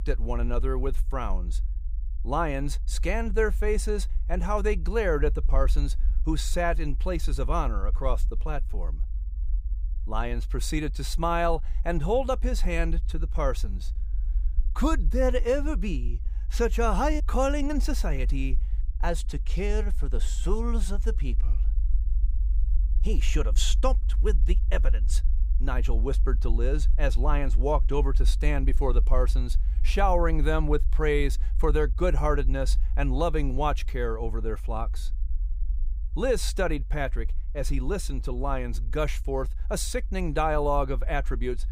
at one another with frowns lyons scanned their faces and how they glared at the parsons who sat in places of honor across the platform lyons proceeded to smile and hold up his hand to the parsons could there ever be such a high calling in society as to care for the souls of the people. He should have stopped with the evidence, Nigel whispered to Liz, as Lyons walked over to stand before the parsons, showering them with praise for their good heartedness and loving watch care over their flocks. Liz studied Patrick as he listened to Lyons gush forth a sickening dialogue of attributes